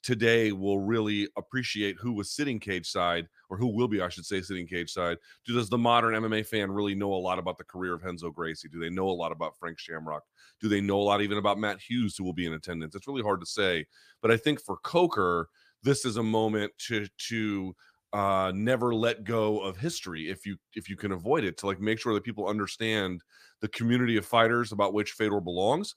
today will really appreciate who was sitting cage side or who will be i should say sitting cage side does the modern mma fan really know a lot about the career of henzo gracie do they know a lot about frank shamrock do they know a lot even about matt hughes who will be in attendance it's really hard to say but i think for coker this is a moment to to uh, never let go of history, if you if you can avoid it, to like make sure that people understand the community of fighters about which Fedor belongs,